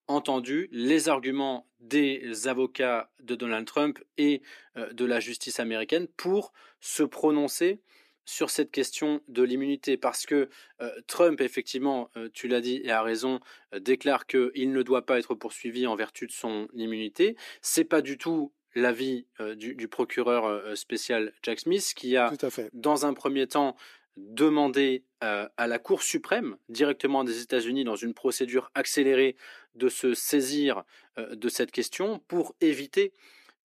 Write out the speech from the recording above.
Entendu les arguments des avocats de Donald Trump et euh, de la justice américaine pour se prononcer sur cette question de l'immunité, parce que euh, Trump, effectivement, euh, tu l'as dit et a raison, euh, déclare qu'il ne doit pas être poursuivi en vertu de son immunité. C'est pas du tout l'avis euh, du, du procureur euh, spécial Jack Smith, qui a, fait. dans un premier temps, demander euh, à la Cour suprême, directement des États-Unis, dans une procédure accélérée, de se saisir euh, de cette question pour éviter